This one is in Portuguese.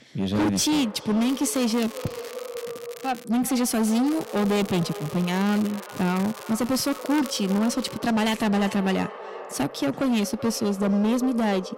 Viajar curtir é tipo nem que seja nem que seja sozinho ou de repente acompanhado tal, mas a pessoa curte. Não é só tipo trabalhar, trabalhar, trabalhar. Só que eu conheço pessoas da mesma idade